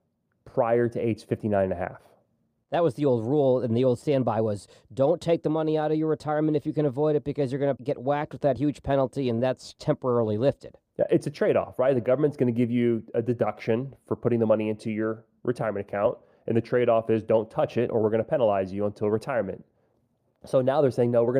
prior to age 59 and a half. That was the old rule, and the old standby was don't take the money out of your retirement if you can avoid it because you're gonna get whacked with that huge penalty and that's temporarily lifted. Yeah, it's a trade off, right? The government's gonna give you a deduction for putting the money into your retirement account, and the trade off is don't touch it or we're gonna penalize you until retirement. So now they're saying, no, we're